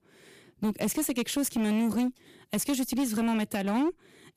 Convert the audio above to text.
donc, est-ce que c'est quelque chose qui me nourrit Est-ce que j'utilise vraiment mes talents